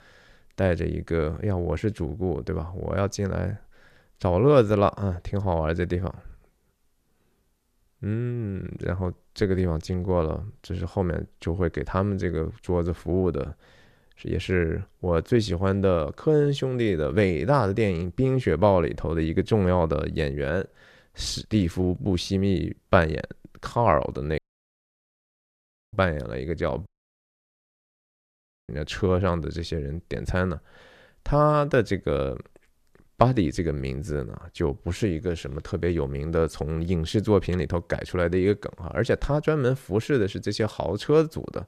带着一个，哎呀，我是主顾对吧？我要进来找乐子了，啊，挺好玩的这地方。嗯，然后这个地方经过了，这是后面就会给他们这个桌子服务的，也是我最喜欢的科恩兄弟的伟大的电影《冰雪豹里头的一个重要的演员，史蒂夫·布西密扮演卡尔的那扮演了一个叫人家车上的这些人点餐呢，他的这个。花底这个名字呢，就不是一个什么特别有名的，从影视作品里头改出来的一个梗哈。而且他专门服侍的是这些豪车族的